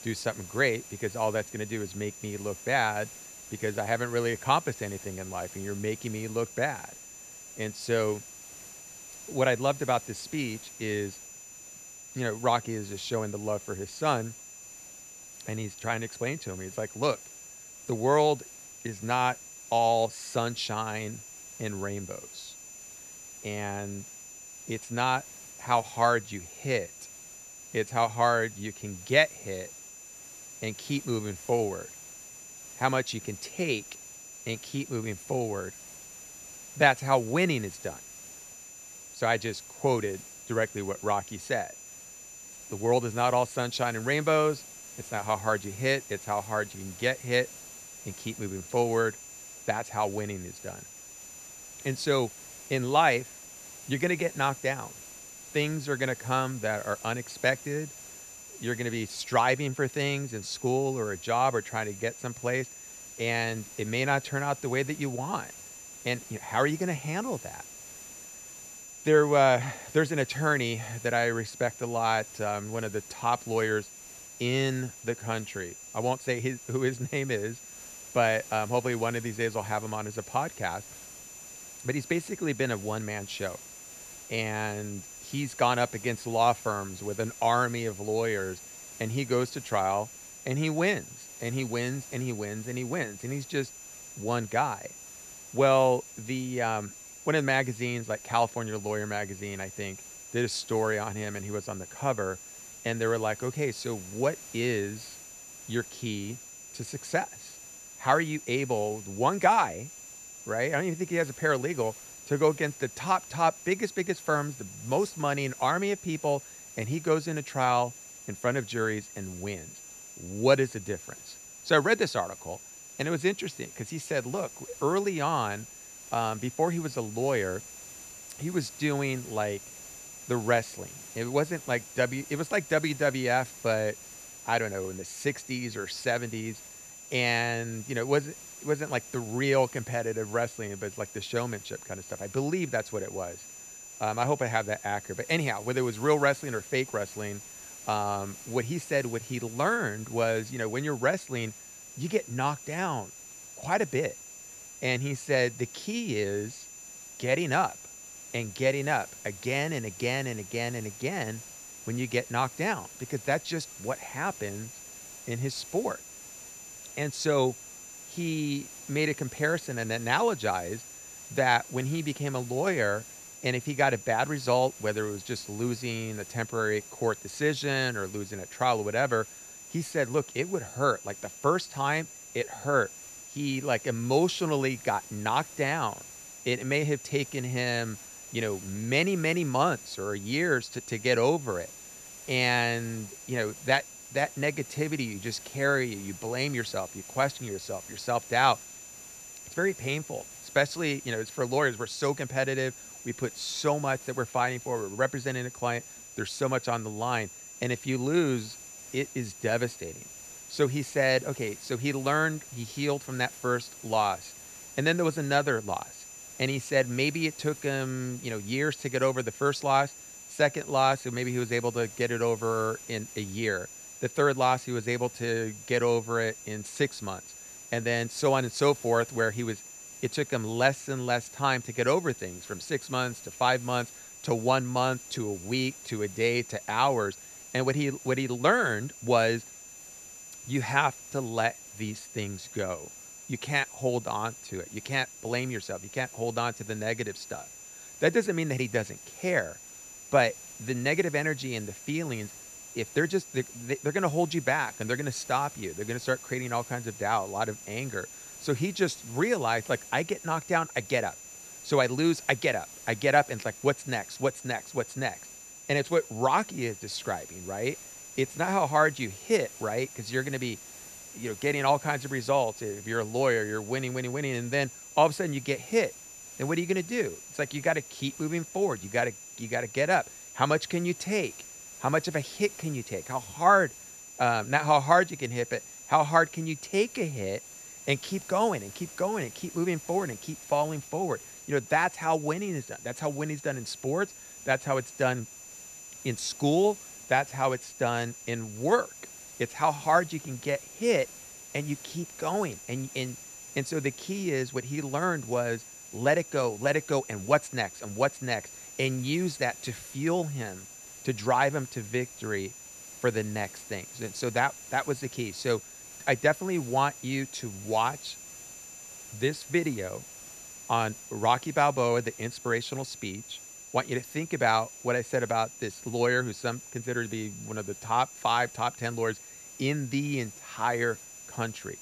Do something great because all that's going to do is make me look bad because I haven't really accomplished anything in life and you're making me look bad. And so, what I loved about this speech is, you know, Rocky is just showing the love for his son and he's trying to explain to him, he's like, Look, the world is not all sunshine and rainbows. And it's not how hard you hit, it's how hard you can get hit. And keep moving forward. How much you can take and keep moving forward. That's how winning is done. So I just quoted directly what Rocky said The world is not all sunshine and rainbows. It's not how hard you hit, it's how hard you can get hit and keep moving forward. That's how winning is done. And so in life, you're gonna get knocked down, things are gonna come that are unexpected. You're going to be striving for things in school or a job or trying to get someplace, and it may not turn out the way that you want. And you know, how are you going to handle that? There, uh, there's an attorney that I respect a lot, um, one of the top lawyers in the country. I won't say his, who his name is, but um, hopefully one of these days I'll have him on as a podcast. But he's basically been a one man show. And he's gone up against law firms with an army of lawyers, and he goes to trial and he wins, and he wins, and he wins, and he wins, and, he wins, and he's just one guy. Well, the, um, one of the magazines, like California Lawyer Magazine, I think, did a story on him, and he was on the cover. And they were like, okay, so what is your key to success? How are you able, one guy, right? I don't even think he has a paralegal. To go against the top, top, biggest, biggest firms, the most money, an army of people, and he goes into trial in front of juries and wins. What is the difference? So I read this article, and it was interesting because he said, "Look, early on, um, before he was a lawyer, he was doing like the wrestling. It wasn't like W. It was like WWF, but I don't know in the '60s or '70s, and you know, it wasn't." It wasn't like the real competitive wrestling, but it's like the showmanship kind of stuff. I believe that's what it was. Um, I hope I have that accurate. But anyhow, whether it was real wrestling or fake wrestling, um, what he said, what he learned was, you know, when you're wrestling, you get knocked down quite a bit. And he said the key is getting up and getting up again and again and again and again when you get knocked down, because that's just what happens in his sport. And so. He made a comparison and analogized that when he became a lawyer, and if he got a bad result, whether it was just losing the temporary court decision or losing a trial or whatever, he said, Look, it would hurt. Like the first time it hurt, he like emotionally got knocked down. It may have taken him, you know, many, many months or years to, to get over it. And, you know, that that negativity you just carry you blame yourself you question yourself your self-doubt it's very painful especially you know it's for lawyers we're so competitive we put so much that we're fighting for we're representing a client there's so much on the line and if you lose it is devastating. So he said okay so he learned he healed from that first loss and then there was another loss and he said maybe it took him you know years to get over the first loss second loss so maybe he was able to get it over in a year the third loss he was able to get over it in 6 months and then so on and so forth where he was it took him less and less time to get over things from 6 months to 5 months to 1 month to a week to a day to hours and what he what he learned was you have to let these things go you can't hold on to it you can't blame yourself you can't hold on to the negative stuff that doesn't mean that he doesn't care but the negative energy and the feelings if they're just they're, they're going to hold you back and they're going to stop you they're going to start creating all kinds of doubt a lot of anger so he just realized like i get knocked down i get up so i lose i get up i get up and it's like what's next what's next what's next and it's what rocky is describing right it's not how hard you hit right because you're going to be you know getting all kinds of results if you're a lawyer you're winning winning winning and then all of a sudden you get hit then what are you going to do it's like you got to keep moving forward you got to you got to get up how much can you take how much of a hit can you take? How hard—not um, how hard you can hit, but how hard can you take a hit and keep going and keep going and keep moving forward and keep falling forward? You know that's how winning is done. That's how winning is done in sports. That's how it's done in school. That's how it's done in work. It's how hard you can get hit and you keep going. And and and so the key is what he learned was let it go, let it go, and what's next, and what's next, and use that to fuel him to drive them to victory for the next things. And so that, that was the key. So I definitely want you to watch this video on Rocky Balboa, the inspirational speech. I want you to think about what I said about this lawyer who some consider to be one of the top five, top 10 lawyers in the entire country.